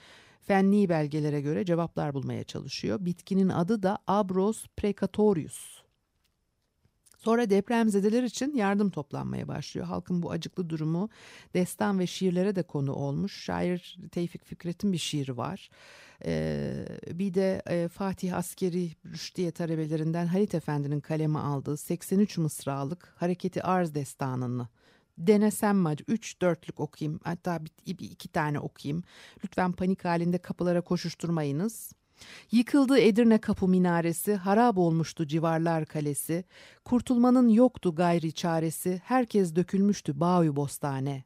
Fenni belgelere göre cevaplar bulmaya çalışıyor. Bitkinin adı da Abros precatorius. Sonra depremzedeler için yardım toplanmaya başlıyor. Halkın bu acıklı durumu destan ve şiirlere de konu olmuş. Şair Tevfik Fikret'in bir şiiri var. Ee, bir de e, Fatih Askeri Rüşdiye talebelerinden Halit Efendi'nin kaleme aldığı 83 mısralık Hareketi Arz Destanını. Denesem mi 3 dörtlük okuyayım? Hatta bir iki tane okuyayım. Lütfen panik halinde kapılara koşuşturmayınız. Yıkıldı Edirne Kapı Minaresi, harab olmuştu Civarlar Kalesi, kurtulmanın yoktu gayri çaresi, herkes dökülmüştü Bağü Bostane.